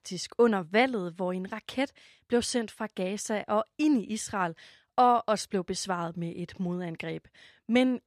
under valget, hvor en raket blev sendt fra Gaza og ind i Israel, og også blev besvaret med et modangreb. Men